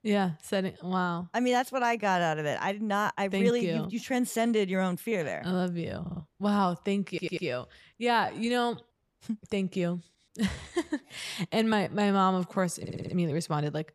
Yeah. Setting, wow. I mean, that's what I got out of it. I did not, I thank really, you. You, you transcended your own fear there. I love you. Wow. Thank you. Yeah. You know, thank you. and my, my mom, of course, immediately responded, like,